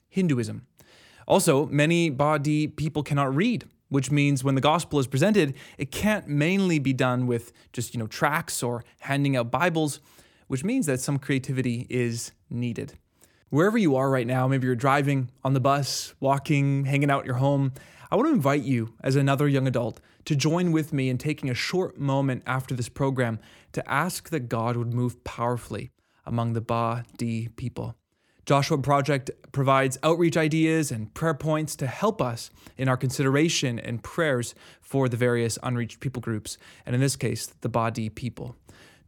hinduism also many badi people cannot read which means when the gospel is presented it can't mainly be done with just you know tracts or handing out bibles which means that some creativity is needed wherever you are right now maybe you're driving on the bus walking hanging out at your home i want to invite you as another young adult to join with me in taking a short moment after this program to ask that God would move powerfully among the Ba'di people. Joshua Project provides outreach ideas and prayer points to help us in our consideration and prayers for the various unreached people groups, and in this case, the Ba'di people.